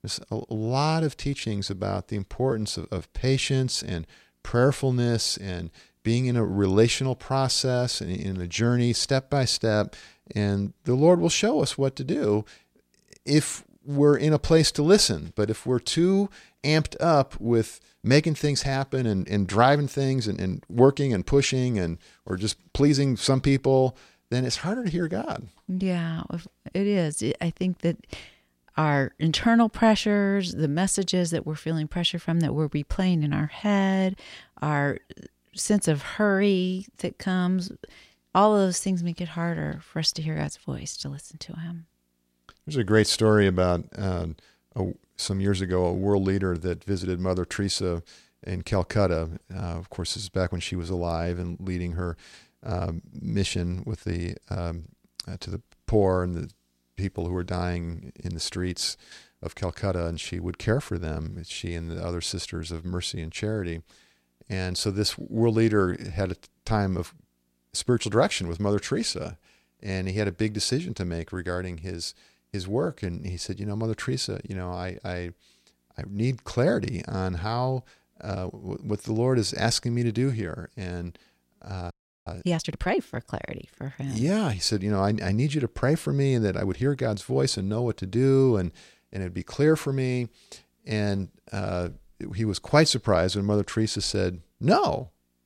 There's a lot of teachings about the importance of, of patience and prayerfulness and being in a relational process and in a journey step by step. And the Lord will show us what to do if we're in a place to listen but if we're too amped up with making things happen and, and driving things and, and working and pushing and or just pleasing some people then it's harder to hear god yeah it is i think that our internal pressures the messages that we're feeling pressure from that we're we'll replaying in our head our sense of hurry that comes all of those things make it harder for us to hear god's voice to listen to him there's a great story about uh, a, some years ago a world leader that visited Mother Teresa in Calcutta. Uh, of course, this is back when she was alive and leading her um, mission with the um, uh, to the poor and the people who were dying in the streets of Calcutta, and she would care for them. She and the other sisters of Mercy and Charity, and so this world leader had a time of spiritual direction with Mother Teresa, and he had a big decision to make regarding his his work and he said you know mother teresa you know i I, I need clarity on how uh, w- what the lord is asking me to do here and uh, he asked her to pray for clarity for him yeah he said you know I, I need you to pray for me and that i would hear god's voice and know what to do and and it'd be clear for me and uh, he was quite surprised when mother teresa said no